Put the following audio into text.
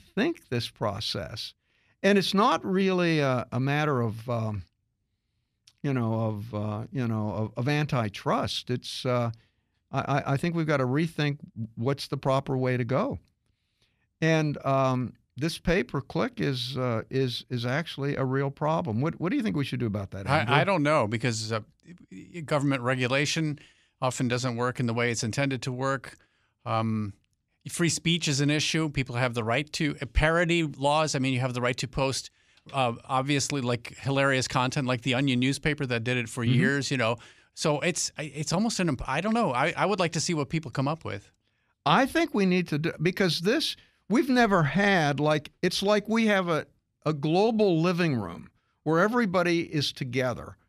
this process, and it's not really a, a matter of, um, you know, of uh, you know, of, of antitrust. It's uh, I, I think we've got to rethink what's the proper way to go, and um, this pay per click is uh, is is actually a real problem. What what do you think we should do about that? I, I don't know because uh, government regulation often doesn't work in the way it's intended to work. Um, Free speech is an issue. People have the right to parody laws. I mean, you have the right to post, uh, obviously, like hilarious content, like the Onion newspaper that did it for mm-hmm. years. You know, so it's it's almost an. I don't know. I I would like to see what people come up with. I think we need to do because this we've never had. Like it's like we have a a global living room where everybody is together.